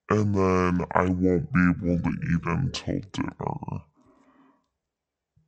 And then I won't be able Ooh. to eat until dinner.